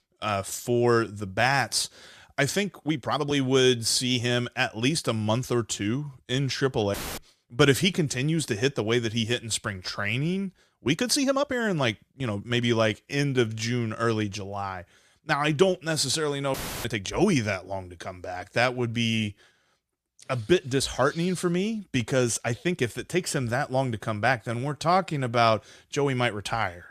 uh, for the bats. I think we probably would see him at least a month or two in AAA, but if he continues to hit the way that he hit in spring training, we could see him up here in like you know maybe like end of June, early July now i don't necessarily know going to take joey that long to come back that would be a bit disheartening for me because i think if it takes him that long to come back then we're talking about joey might retire